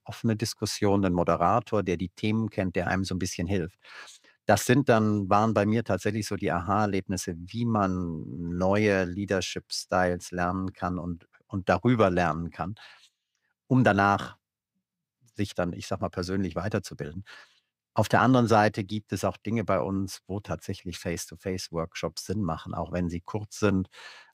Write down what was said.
offene Diskussionen, einen Moderator, der die Themen kennt, der einem so ein bisschen hilft. Das sind dann, waren bei mir tatsächlich so die Aha-Erlebnisse, wie man neue Leadership-Styles lernen kann und, und darüber lernen kann, um danach sich dann, ich sag mal, persönlich weiterzubilden. Auf der anderen Seite gibt es auch Dinge bei uns, wo tatsächlich Face-to-Face-Workshops Sinn machen, auch wenn sie kurz sind.